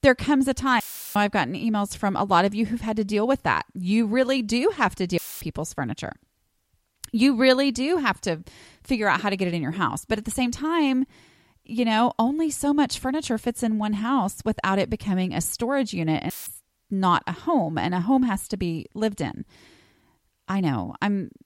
There comes a time know I've gotten emails from a lot of you who've had to deal with that. You really do have to deal people's furniture you really do have to figure out how to get it in your house but at the same time you know only so much furniture fits in one house without it becoming a storage unit and not a home and a home has to be lived in i know i'm